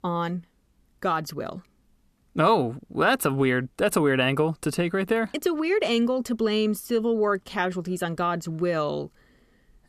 on God's will oh that's a weird that's a weird angle to take right there it's a weird angle to blame civil war casualties on god's will